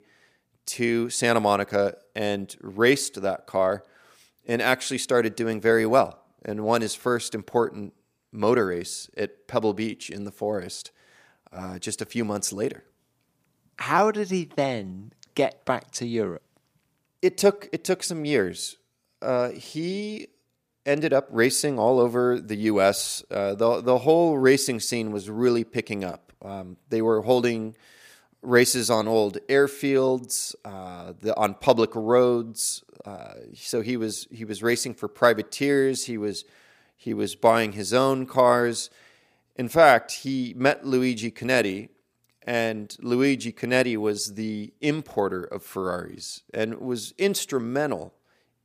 to santa monica and raced that car and actually started doing very well and won his first important motor race at pebble beach in the forest uh, just a few months later. how did he then get back to europe it took it took some years uh, he. Ended up racing all over the U.S. Uh, the the whole racing scene was really picking up. Um, they were holding races on old airfields, uh, the on public roads. Uh, so he was he was racing for privateers. He was he was buying his own cars. In fact, he met Luigi Canetti, and Luigi Canetti was the importer of Ferraris and was instrumental